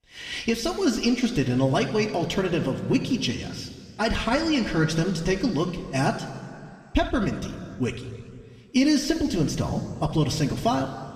If someone is interested in a lightweight alternative of WikiJS, I'd highly encourage them to take a look at Pepperminty Wiki. It is simple to install, upload a single file,